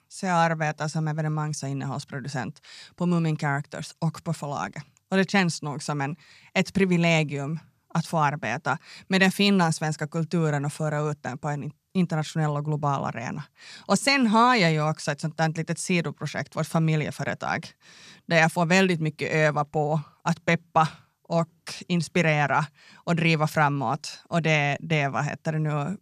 Så jag arbetar som en och innehållsproducent på Moomin Characters och på förlaget. Och det känns nog som en, ett privilegium att få arbeta med den finlandssvenska kulturen och föra ut den på en internationella och global arena. Och sen har jag ju också ett sånt där ett litet sidoprojekt, vårt familjeföretag, där jag får väldigt mycket öva på att peppa och inspirera och driva framåt. Och det är, vad heter det nu,